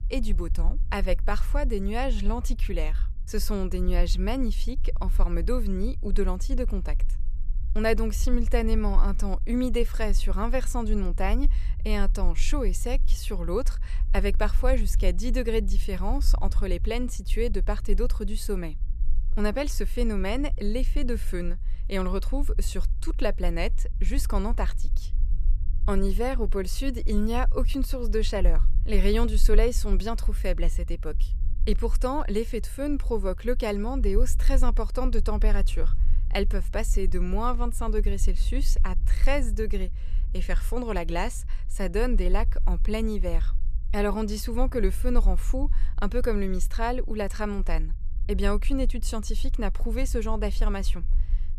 et du beau temps, avec parfois des nuages lenticulaires. Ce sont des nuages magnifiques en forme d'ovnis ou de lentilles de contact. On a donc simultanément un temps humide et frais sur un versant d'une montagne et un temps chaud et sec sur l'autre, avec parfois jusqu'à 10 degrés de différence entre les plaines situées de part et d'autre du sommet. On appelle ce phénomène l'effet de faune, et on le retrouve sur toute la planète, jusqu'en Antarctique. En hiver, au pôle sud, il n'y a aucune source de chaleur. Les rayons du Soleil sont bien trop faibles à cette époque. Et pourtant, l'effet de feu ne provoque localement des hausses très importantes de température. Elles peuvent passer de moins 25 degrés Celsius à 13 degrés et faire fondre la glace, ça donne des lacs en plein hiver. Alors on dit souvent que le feu ne rend fou, un peu comme le mistral ou la tramontane. Eh bien, aucune étude scientifique n'a prouvé ce genre d'affirmation.